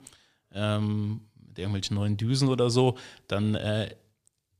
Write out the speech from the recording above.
ähm, mit irgendwelchen neuen Düsen oder so, dann